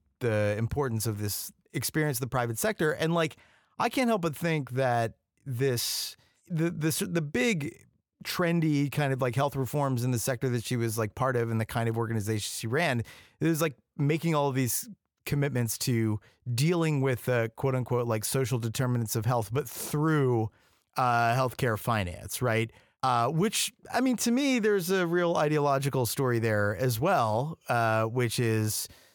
the importance of this experience in the private sector and like I can't help but think that this the the the big trendy kind of like health reforms in the sector that she was like part of and the kind of organization she ran is like making all of these commitments to dealing with the quote unquote like social determinants of health but through uh, healthcare finance, right? Uh, which I mean to me there's a real ideological story there as well, uh, which is